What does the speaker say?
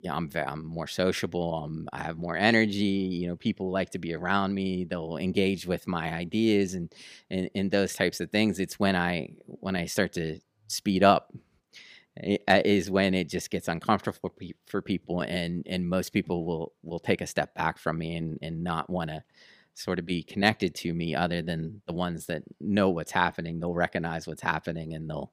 yeah you know, i'm i'm more sociable I'm, i have more energy you know people like to be around me they'll engage with my ideas and and, and those types of things it's when i when i start to speed up is when it just gets uncomfortable for, pe- for people, and and most people will, will take a step back from me and, and not want to sort of be connected to me, other than the ones that know what's happening. They'll recognize what's happening, and they'll